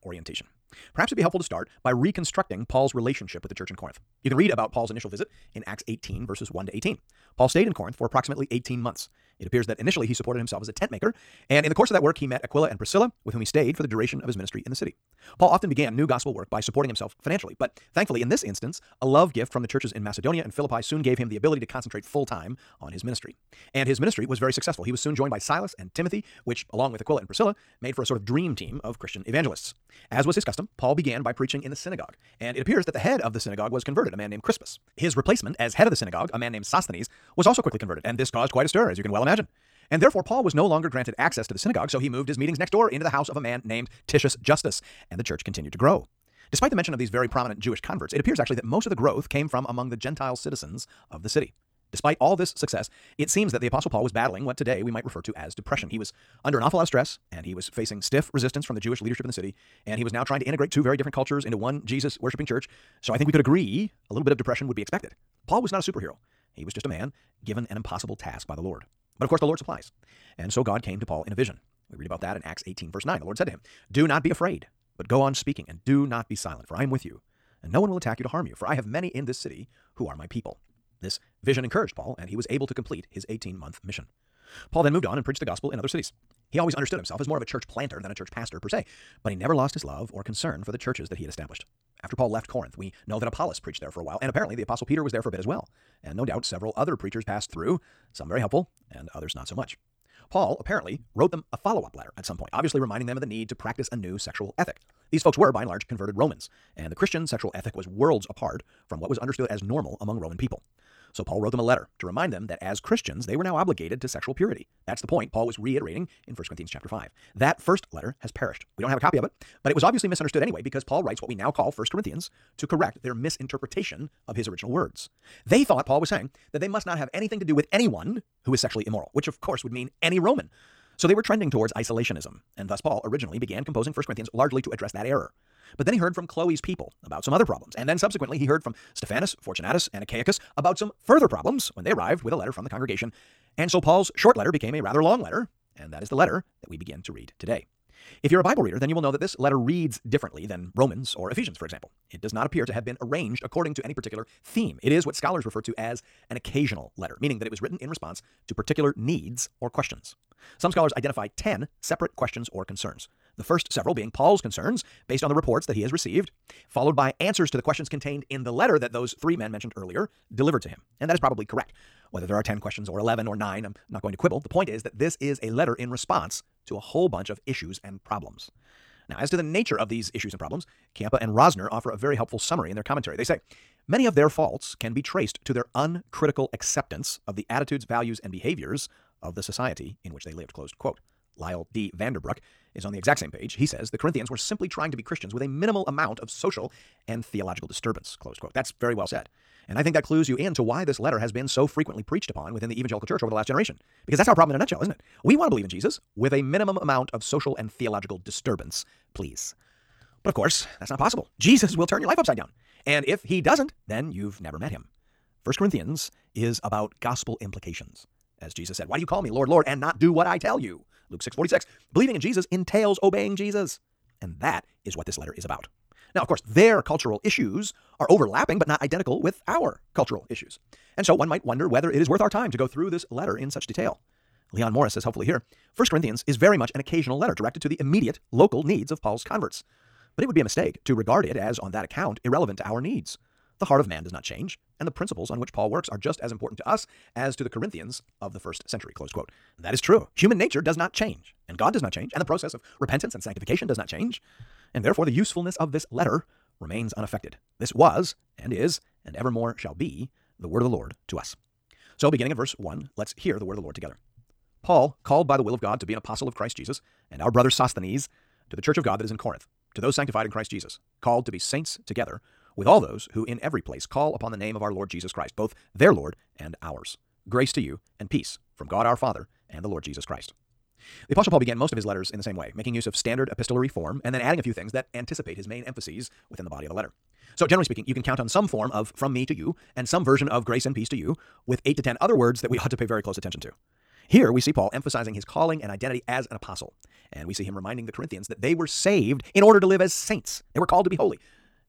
orientation. Perhaps it'd be helpful to start by reconstructing Paul's relationship with the church in Corinth. You can read about Paul's initial visit in Acts 18, verses 1 to 18. Paul stayed in Corinth for approximately 18 months. It appears that initially he supported himself as a tent maker, and in the course of that work he met Aquila and Priscilla, with whom he stayed for the duration of his ministry in the city. Paul often began new gospel work by supporting himself financially, but thankfully, in this instance, a love gift from the churches in Macedonia and Philippi soon gave him the ability to concentrate full time on his ministry. And his ministry was very successful. He was soon joined by Silas and Timothy, which, along with Aquila and Priscilla, made for a sort of dream team of Christian evangelists. As was his custom, Paul began by preaching in the synagogue. And it appears that the head of the synagogue was converted, a man named Crispus. His replacement as head of the synagogue, a man named Sosthenes, was also quickly converted. And this caused quite a stir, as you can well imagine. And therefore, Paul was no longer granted access to the synagogue, so he moved his meetings next door into the house of a man named Titius Justus, and the church continued to grow. Despite the mention of these very prominent Jewish converts, it appears actually that most of the growth came from among the Gentile citizens of the city. Despite all this success, it seems that the Apostle Paul was battling what today we might refer to as depression. He was under an awful lot of stress, and he was facing stiff resistance from the Jewish leadership in the city, and he was now trying to integrate two very different cultures into one Jesus worshiping church. So I think we could agree a little bit of depression would be expected. Paul was not a superhero, he was just a man given an impossible task by the Lord. But of course, the Lord supplies. And so God came to Paul in a vision. We read about that in Acts 18, verse 9. The Lord said to him, Do not be afraid, but go on speaking, and do not be silent, for I am with you, and no one will attack you to harm you, for I have many in this city who are my people. This vision encouraged Paul, and he was able to complete his 18-month mission. Paul then moved on and preached the gospel in other cities. He always understood himself as more of a church planter than a church pastor per se. But he never lost his love or concern for the churches that he had established. After Paul left Corinth, we know that Apollos preached there for a while, and apparently the Apostle Peter was there for a bit as well. And no doubt several other preachers passed through, some very helpful, and others not so much. Paul apparently wrote them a follow up letter at some point, obviously reminding them of the need to practice a new sexual ethic. These folks were by and large converted romans and the christian sexual ethic was worlds apart from what was understood as normal among roman people so paul wrote them a letter to remind them that as christians they were now obligated to sexual purity that's the point paul was reiterating in 1 corinthians chapter 5 that first letter has perished we don't have a copy of it but it was obviously misunderstood anyway because Paul writes what we now call 1 Corinthians to correct their misinterpretation of his original words. They thought, Paul was saying, that they must not have anything to do with anyone who is sexually immoral, which of course would mean any Roman. So they were trending towards isolationism. And thus Paul originally began composing 1 Corinthians largely to address that error. But then he heard from Chloe's people about some other problems. And then subsequently, he heard from Stephanus, Fortunatus, and Achaicus about some further problems when they arrived with a letter from the congregation. And so Paul's short letter became a rather long letter. And that is the letter that we begin to read today. If you're a Bible reader, then you will know that this letter reads differently than Romans or Ephesians, for example. It does not appear to have been arranged according to any particular theme. It is what scholars refer to as an occasional letter, meaning that it was written in response to particular needs or questions. Some scholars identify 10 separate questions or concerns. The first several being Paul's concerns based on the reports that he has received followed by answers to the questions contained in the letter that those three men mentioned earlier delivered to him and that is probably correct whether there are 10 questions or 11 or 9 I'm not going to quibble the point is that this is a letter in response to a whole bunch of issues and problems now as to the nature of these issues and problems Kampa and Rosner offer a very helpful summary in their commentary they say Many of their faults can be traced to their uncritical acceptance of the attitudes, values, and behaviors of the society in which they lived, closed quote. Lyle D. Vanderbruck is on the exact same page. He says the Corinthians were simply trying to be Christians with a minimal amount of social and theological disturbance, closed quote. That's very well said and i think that clues you in to why this letter has been so frequently preached upon within the evangelical church over the last generation because that's our problem in a nutshell isn't it we want to believe in jesus with a minimum amount of social and theological disturbance please but of course that's not possible jesus will turn your life upside down and if he doesn't then you've never met him first corinthians is about gospel implications. As Jesus said, "Why do you call me, Lord, Lord, and not do what I tell you?" Luke 6:46. Believing in Jesus entails obeying Jesus, and that is what this letter is about. Now, of course, their cultural issues are overlapping but not identical with our cultural issues. And so one might wonder whether it is worth our time to go through this letter in such detail. Leon Morris says helpfully here 1 Corinthians is very much an occasional letter directed to the immediate local needs of Paul's converts. But it would be a mistake to regard it as on that account irrelevant to our needs. The heart of man does not change, and the principles on which Paul works are just as important to us as to the corinthians of the first century, close quote. that is true. human nature does not change, and god does not change, and the process of repentance and sanctification does not change, and therefore the usefulness of this letter remains unaffected. this was, and is, and evermore shall be, the word of the lord to us. so, beginning at verse 1, let's hear the word of the lord together. Paul, called by the will of God to be an apostle of Christ Jesus, and our brother Sosthenes to the church of God that is in Corinth, to those sanctified in Christ Jesus, called to be saints together with all those who in every place call upon the name of our Lord Jesus Christ, both their Lord and ours. Grace to you and peace from God our Father and the Lord Jesus Christ. The Apostle Paul began most of his letters in the same way, making use of standard epistolary form and then adding a few things that anticipate his main emphases within the body of the letter. So, generally speaking, you can count on some form of from me to you and some version of grace and peace to you with eight to ten other words that we ought to pay very close attention to. Here we see Paul emphasizing his calling and identity as an apostle and we see him reminding the corinthians that they were saved in order to live as saints they were called to be holy